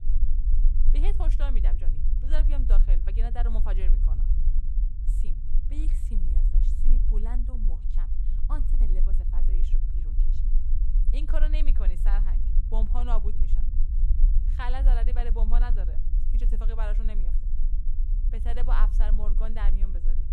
بهت هشدار میدم جانی بذار بیام داخل و گنا در رو منفجر میکنم سیم به یک سیم نیاز داشت سیمی بلند و محکم آنتن لباس فضاییش رو بیرون کشید این کارو نمی کنی سرهنگ بمبها ها نابود میشن خلا ضرری برای بمبها ها نداره هیچ اتفاقی براشون نمیافته بهتره با افسر مرگان در میان بذاری